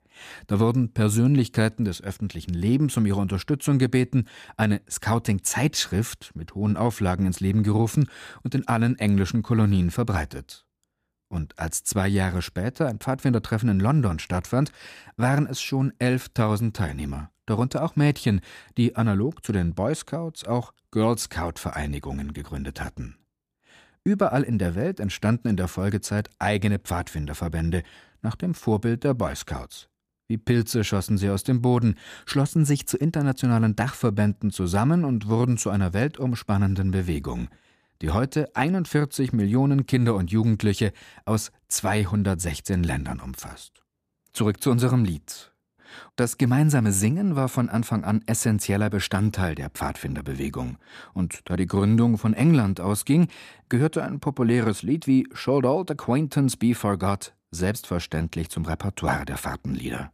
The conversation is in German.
Da wurden Persönlichkeiten des öffentlichen Lebens um ihre Unterstützung gebeten, eine Scouting-Zeitschrift mit hohen Auflagen ins Leben gerufen und in allen englischen Kolonien verbreitet. Und als zwei Jahre später ein Pfadfindertreffen in London stattfand, waren es schon 11.000 Teilnehmer, darunter auch Mädchen, die analog zu den Boy Scouts auch Girl Scout-Vereinigungen gegründet hatten. Überall in der Welt entstanden in der Folgezeit eigene Pfadfinderverbände, nach dem Vorbild der Boy Scouts. Wie Pilze schossen sie aus dem Boden, schlossen sich zu internationalen Dachverbänden zusammen und wurden zu einer weltumspannenden Bewegung, die heute 41 Millionen Kinder und Jugendliche aus 216 Ländern umfasst. Zurück zu unserem Lied. Das gemeinsame Singen war von Anfang an essentieller Bestandteil der Pfadfinderbewegung, und da die Gründung von England ausging, gehörte ein populäres Lied wie Should Old Acquaintance Be Forgot selbstverständlich zum Repertoire der Fahrtenlieder.